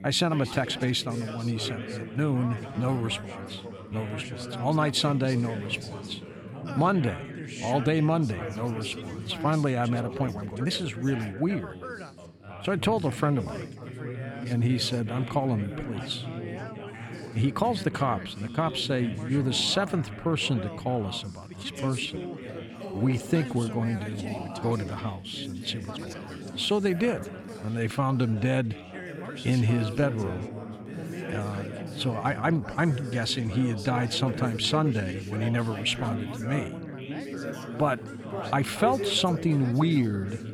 I sent him a text based on the one he sent me at noon. No response. No response. All night Sunday, no response. Monday, all day Monday, no response. Finally, I'm at a point where I'm going, This is really weird. So I told a friend of mine, and he said, I'm calling the police. And he calls the cops, and the cops say, You're the seventh person to call us about this person. We think we're going to go to the house and see what's going on. So they did, and they found him dead in his bedroom. Uh, so I, I'm, I'm guessing he had died sometime Sunday when he never responded to me. But I felt something weird